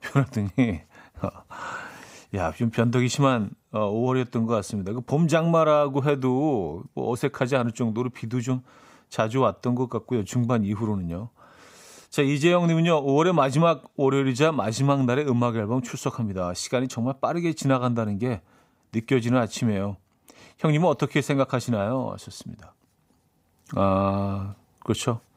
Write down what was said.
변하더니. 야, 좀 변덕이 심한 5월이었던 것 같습니다. 그 봄장마라고 해도 뭐 어색하지 않을 정도로 비도 좀 자주 왔던 것 같고요. 중반 이후로는요. 자, 이재형님은요. 5월의 마지막 월요일이자 마지막 날에 음악 앨범 출석합니다. 시간이 정말 빠르게 지나간다는 게 느껴지는 아침에요. 이 형님은 어떻게 생각하시나요? 하셨습니다 아.